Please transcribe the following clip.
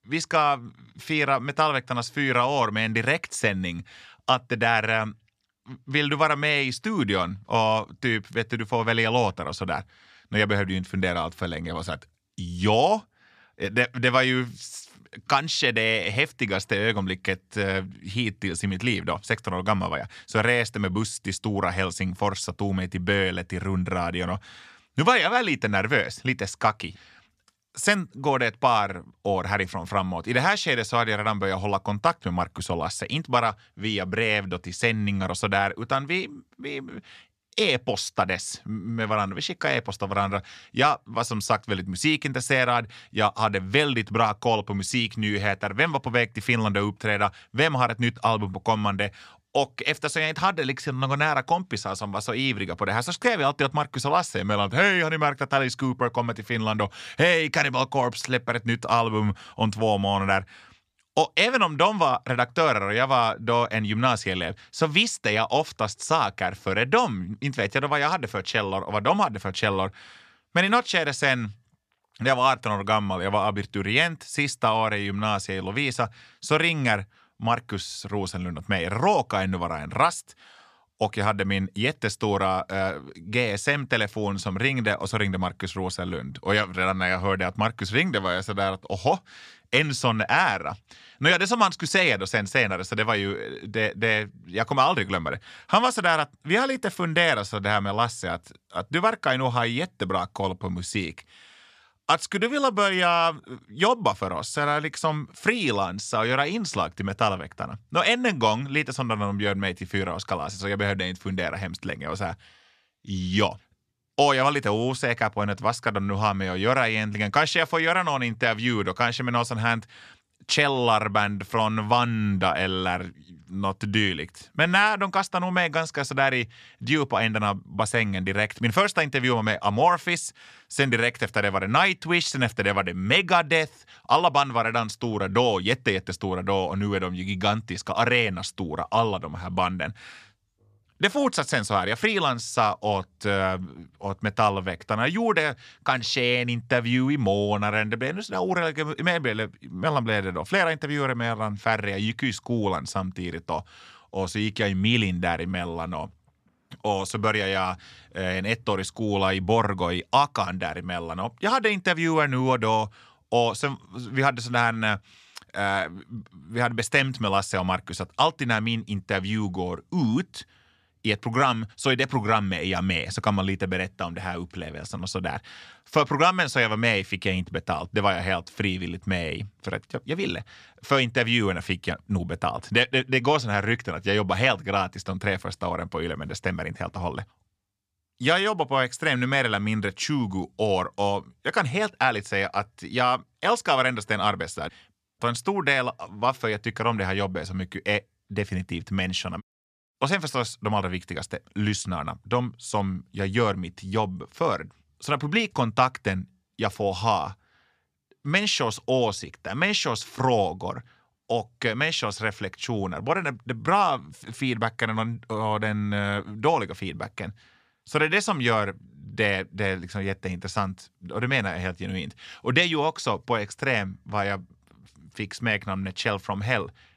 vi ska fira Metallväktarnas fyra år med en direktsändning. Att det där äh, vill du vara med i studion och typ vet du du får välja låtar och så där. Men jag behövde ju inte fundera allt för länge. Jag var så att, ja. att jo, det var ju Kanske det häftigaste ögonblicket hittills i mitt liv då. 16 år gammal var jag. Så jag reste med buss till stora Helsingfors och tog mig till Böle till rundradion. Och. Nu var jag väl lite nervös, lite skakig. Sen går det ett par år härifrån framåt. I det här skedet så hade jag redan börjat hålla kontakt med Marcus och Lasse. Inte bara via brev då till sändningar och sådär utan vi... vi e-postades med varandra. Vi skickade e-post av varandra. Jag var som sagt väldigt musikintresserad, jag hade väldigt bra koll på musiknyheter, vem var på väg till Finland att uppträda vem har ett nytt album på kommande? Och eftersom jag inte hade liksom någon nära kompisar som var så ivriga på det här så skrev jag alltid åt Markus och Lasse Hej, har ni märkt att Alice Cooper kommer till Finland? Hej, Cannibal Corps släpper ett nytt album om två månader. Och även om de var redaktörer och jag var då en gymnasieelev så visste jag oftast saker före dem. Inte vet jag då vad jag hade för källor och vad de hade för källor. Men i något skede sen, när jag var 18 år gammal, jag var abiturient, sista året i gymnasiet i Lovisa, så ringer Markus Rosenlund åt mig, råkar ännu vara en rast, och jag hade min jättestora GSM-telefon som ringde och så ringde Markus Rosenlund. Och jag, redan när jag hörde att Markus ringde var jag sådär att oho en sån ära. Men no, ja det som han skulle säga då sen, senare, så det var ju, det, det, jag kommer aldrig glömma det. Han var sådär att vi har lite funderat så det här med Lasse, att, att du verkar ju ha jättebra koll på musik. Att skulle du vilja börja jobba för oss, eller liksom freelansa och göra inslag till metallväktarna? Nå, än en gång, lite som när de bjöd mig till fyraårskalaset så jag behövde inte fundera hemskt länge och såhär... ja. Och jag var lite osäker på något, vad ska de nu ha med att göra egentligen. Kanske jag får göra någon intervju då, kanske med någon sån här källarband från Vanda eller något dylikt. Men när de kastade nog med ganska sådär i djupa änden av bassängen direkt. Min första intervju var med Amorphis, sen direkt efter det var det Nightwish, sen efter det var det Megadeth, alla band var redan stora då, jättestora då och nu är de ju gigantiska, arenastora, alla de här banden. Det fortsatte sen så här. Jag frilansade åt, äh, åt Metallväktarna. Jag gjorde kanske en intervju i månaden. Det blev nån sån oräuga... Mellan blev det då. flera intervjuer mellan Färre. Jag gick ju i skolan samtidigt. Då. Och så gick jag i milin däremellan. Och... och så började jag en ettårig skola i Borgå i Akan däremellan. Jag hade intervjuer nu och då. Och så, vi hade sådan, äh, Vi hade bestämt med Lasse och Markus att alltid när min intervju går ut i ett program, så i det programmet är jag med. Så kan man lite berätta om det här upplevelsen och så där. För programmen som jag var med i fick jag inte betalt. Det var jag helt frivilligt med i för att jag, jag ville. För intervjuerna fick jag nog betalt. Det, det, det går såna här rykten att jag jobbar helt gratis de tre första åren på Yle, men det stämmer inte helt och hållet. Jag jobbar på Extrem nu mer eller mindre 20 år och jag kan helt ärligt säga att jag älskar varenda en En stor del av varför jag tycker om det här jobbet så mycket är definitivt människorna. Och sen förstås de allra viktigaste lyssnarna, de som jag gör mitt jobb för. Så den publikkontakten jag får ha, människors åsikter, människors frågor och människors reflektioner, både den, den bra feedbacken och, och den dåliga feedbacken. Så det är det som gör det, det liksom jätteintressant och det menar jag helt genuint. Och det är ju också på extrem vad jag fick smeknamnet Shell from hell.